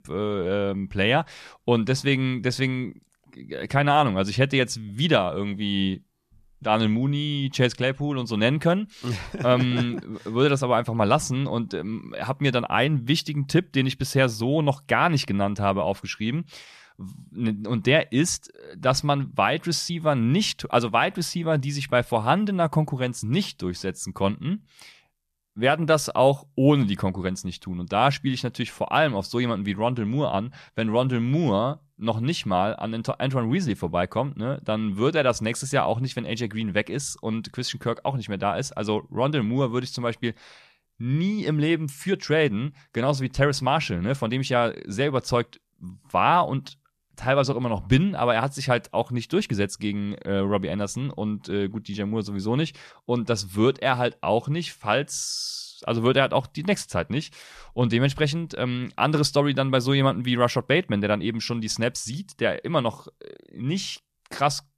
äh, äh, Player und deswegen deswegen keine Ahnung, also ich hätte jetzt wieder irgendwie Daniel Mooney, Chase Claypool und so nennen können, ähm, würde das aber einfach mal lassen und ähm, habe mir dann einen wichtigen Tipp, den ich bisher so noch gar nicht genannt habe, aufgeschrieben. Und der ist, dass man Wide Receiver nicht, also Wide Receiver, die sich bei vorhandener Konkurrenz nicht durchsetzen konnten, werden das auch ohne die Konkurrenz nicht tun. Und da spiele ich natürlich vor allem auf so jemanden wie Rondell Moore an. Wenn Rondell Moore noch nicht mal an Antoine Weasley vorbeikommt, ne, dann wird er das nächstes Jahr auch nicht, wenn AJ Green weg ist und Christian Kirk auch nicht mehr da ist. Also Rondell Moore würde ich zum Beispiel nie im Leben für traden, genauso wie Terrace Marshall, ne, von dem ich ja sehr überzeugt war und Teilweise auch immer noch bin, aber er hat sich halt auch nicht durchgesetzt gegen äh, Robbie Anderson und äh, gut DJ Moore sowieso nicht. Und das wird er halt auch nicht, falls also wird er halt auch die nächste Zeit nicht. Und dementsprechend, ähm, andere Story dann bei so jemanden wie Rush-Bateman, der dann eben schon die Snaps sieht, der immer noch nicht krass